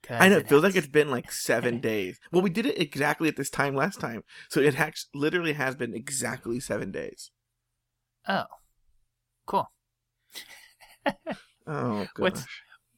I know, it feels has- like it's been like seven days. Well, we did it exactly at this time last time. So it ha- literally has been exactly seven days. Oh. Cool. oh gosh. what's